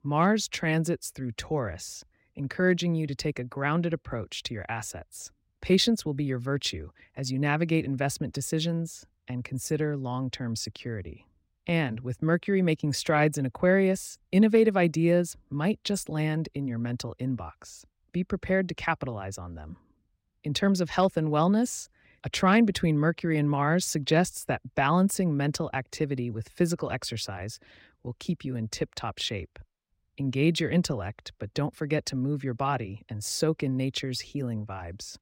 Mars transits through Taurus. Encouraging you to take a grounded approach to your assets. Patience will be your virtue as you navigate investment decisions and consider long term security. And with Mercury making strides in Aquarius, innovative ideas might just land in your mental inbox. Be prepared to capitalize on them. In terms of health and wellness, a trine between Mercury and Mars suggests that balancing mental activity with physical exercise will keep you in tip top shape. Engage your intellect, but don't forget to move your body and soak in nature's healing vibes.